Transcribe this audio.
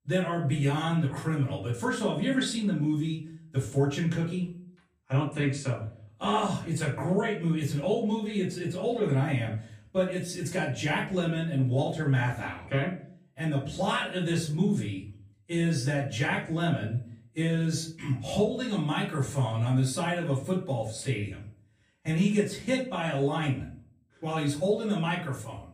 that are beyond the criminal. But first of all, have you ever seen the movie The Fortune Cookie? I don't think so. Oh, it's a great movie. It's an old movie. It's, it's older than I am, but it's it's got Jack Lemmon and Walter Matthau. Okay, and the plot of this movie is that Jack Lemmon is holding a microphone on the side of a football stadium and he gets hit by a lineman while he's holding the microphone